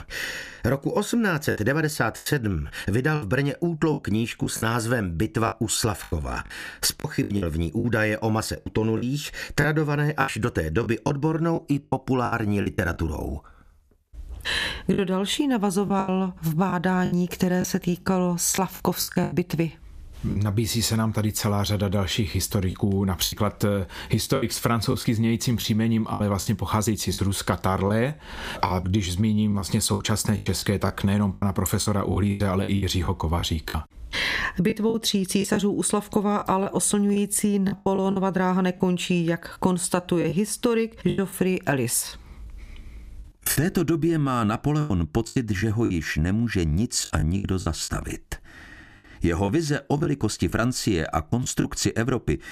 Roku 1897 vydal v Brně útlou knížku s názvem Bitva u Slavkova. Spochybnil v ní údaje o mase utonulých, tradované až do té doby odbornou i populární literaturou. Kdo další navazoval v bádání, které se týkalo Slavkovské bitvy? Nabízí se nám tady celá řada dalších historiků, například historik s francouzsky znějícím příjmením, ale vlastně pocházející z Ruska Tarle. A když zmíním vlastně současné české, tak nejenom pana profesora Uhlíře, ale i Jiřího Kovaříka. Bitvou tří císařů u Slavkova, ale oslňující Napoleonova dráha nekončí, jak konstatuje historik Joffrey Ellis. V této době má Napoleon pocit, že ho již nemůže nic a nikdo zastavit. Jeho vize o velikosti Francie a konstrukci Evropy